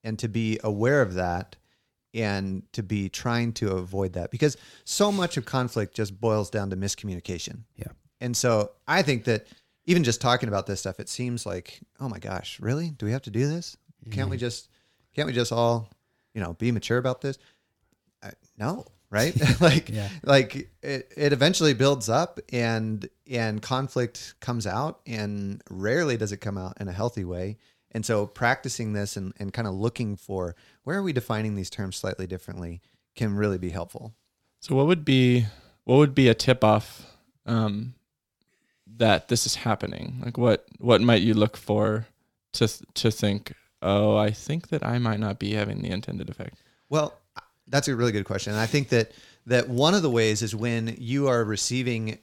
and to be aware of that and to be trying to avoid that because so much of conflict just boils down to miscommunication. Yeah, and so I think that even just talking about this stuff, it seems like, oh my gosh, really? Do we have to do this? Mm. Can't we just can't we just all you know be mature about this? I, no right? like, yeah. like it, it eventually builds up and, and conflict comes out and rarely does it come out in a healthy way. And so practicing this and, and kind of looking for where are we defining these terms slightly differently can really be helpful. So what would be, what would be a tip off um, that this is happening? Like what, what might you look for to, th- to think, Oh, I think that I might not be having the intended effect. Well, that's a really good question and i think that, that one of the ways is when you are receiving